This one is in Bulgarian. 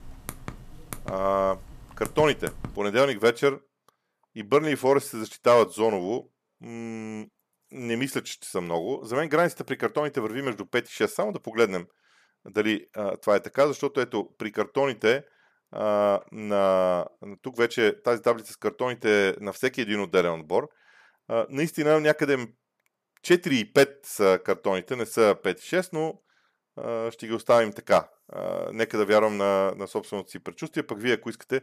Uh, картоните. Понеделник вечер и Бърли и Форест се защитават зоново, не мисля, че ще са много. За мен границата при картоните върви между 5 и 6. Само да погледнем дали а, това е така, защото ето, при картоните а, на, на... Тук вече тази таблица с картоните е на всеки един отделен отбор. А, наистина някъде 4 и 5 са картоните. Не са 5 и 6, но... Uh, ще ги оставим така. Uh, нека да вярвам на, на, собственото си предчувствие, пък вие, ако искате,